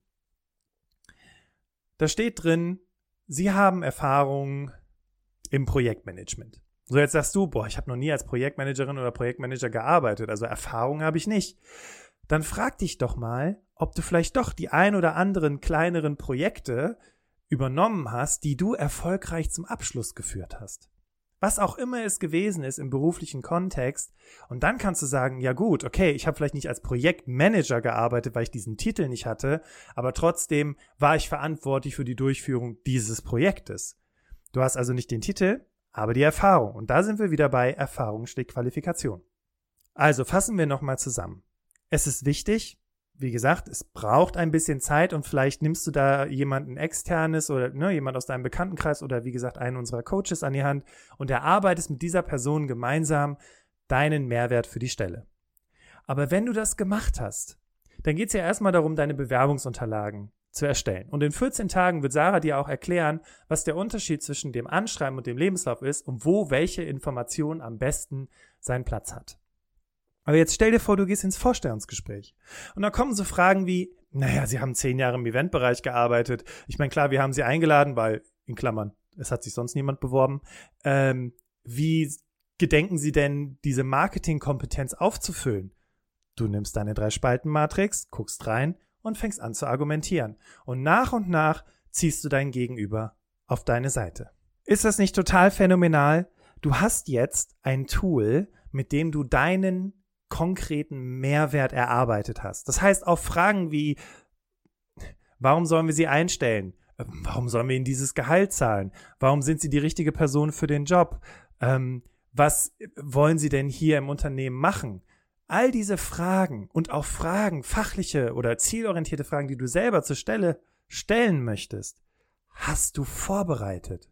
Da steht drin, Sie haben Erfahrung im Projektmanagement. So jetzt sagst du, boah, ich habe noch nie als Projektmanagerin oder Projektmanager gearbeitet, also Erfahrung habe ich nicht. Dann frag dich doch mal, ob du vielleicht doch die ein oder anderen kleineren Projekte übernommen hast, die du erfolgreich zum Abschluss geführt hast. Was auch immer es gewesen ist im beruflichen Kontext. Und dann kannst du sagen, ja gut, okay, ich habe vielleicht nicht als Projektmanager gearbeitet, weil ich diesen Titel nicht hatte, aber trotzdem war ich verantwortlich für die Durchführung dieses Projektes. Du hast also nicht den Titel, aber die Erfahrung. Und da sind wir wieder bei Erfahrung steht Qualifikation. Also fassen wir nochmal zusammen. Es ist wichtig, wie gesagt, es braucht ein bisschen Zeit und vielleicht nimmst du da jemanden Externes oder ne, jemand aus deinem Bekanntenkreis oder wie gesagt einen unserer Coaches an die Hand und erarbeitest mit dieser Person gemeinsam deinen Mehrwert für die Stelle. Aber wenn du das gemacht hast, dann geht es ja erstmal darum, deine Bewerbungsunterlagen zu erstellen. Und in 14 Tagen wird Sarah dir auch erklären, was der Unterschied zwischen dem Anschreiben und dem Lebenslauf ist und wo welche Information am besten seinen Platz hat. Aber Jetzt stell dir vor, du gehst ins Vorstellungsgespräch und da kommen so Fragen wie: Naja, Sie haben zehn Jahre im Eventbereich gearbeitet. Ich meine klar, wir haben Sie eingeladen, weil in Klammern, es hat sich sonst niemand beworben. Ähm, wie gedenken Sie denn diese Marketingkompetenz aufzufüllen? Du nimmst deine drei spalten matrix guckst rein und fängst an zu argumentieren und nach und nach ziehst du dein Gegenüber auf deine Seite. Ist das nicht total phänomenal? Du hast jetzt ein Tool, mit dem du deinen Konkreten Mehrwert erarbeitet hast. Das heißt auch Fragen wie: Warum sollen wir Sie einstellen? Warum sollen wir Ihnen dieses Gehalt zahlen? Warum sind Sie die richtige Person für den Job? Ähm, was wollen Sie denn hier im Unternehmen machen? All diese Fragen und auch Fragen fachliche oder zielorientierte Fragen, die du selber zur Stelle stellen möchtest, hast du vorbereitet.